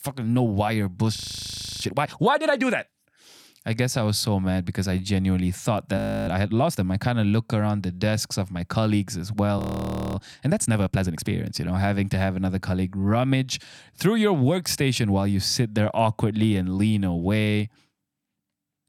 no wire bullshit why why did I do that? I guess I was so mad because I genuinely thought that I had lost them. I kind of look around the desks of my colleagues as well, and that's never a pleasant experience, you know, having to have another colleague rummage through your workstation while you sit there awkwardly and lean away.